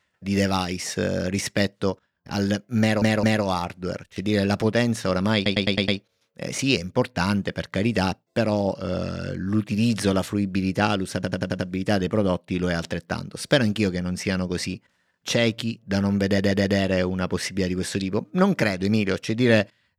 di device rispetto al mero hardware, cioè dire la potenza oramai... Eh sì, è importante per carità, però eh, l'utilizzo, la fruibilità, l'usabilità dei prodotti lo è altrettanto. Spero anch'io che non siano così ciechi da non vedere una possibilità di questo tipo. Non credo Emilio, cioè dire,